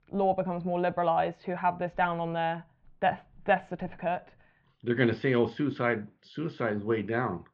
law becomes more liberalized who have this down on their death death certificate they're going to say oh suicide, suicide is way down